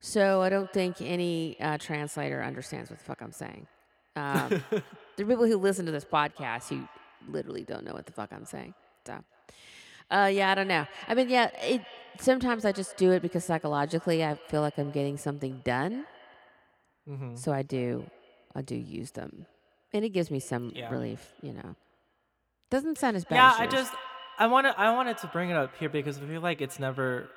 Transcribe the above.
So I don't think any uh, translator understands what the fuck I'm saying. Um, there are people who listen to this podcast who literally don't know what the fuck I'm saying. So, uh Yeah, I don't know. I mean, yeah, it. Sometimes I just do it because psychologically I feel like I'm getting something done. Mm-hmm. So I do, I do use them, and it gives me some yeah. relief. You know, it doesn't sound as bad. Yeah, bad-ish. I just I wanna I wanted to bring it up here because I feel like it's never